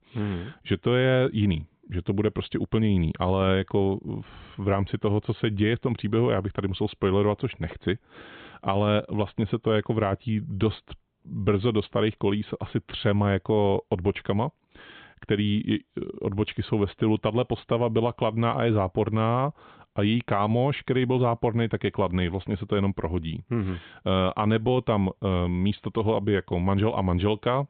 Že to je jiný že to bude prostě úplně jiný, ale jako v, v, v rámci toho, co se děje v tom příběhu, já bych tady musel spoilerovat, což nechci, ale vlastně se to jako vrátí dost brzo do starých kolí s asi třema jako odbočkama, který odbočky jsou ve stylu tahle postava byla kladná a je záporná a její kámoš, který byl záporný, tak je kladný. Vlastně se to jenom prohodí. Mm-hmm. A nebo tam místo toho, aby jako manžel a manželka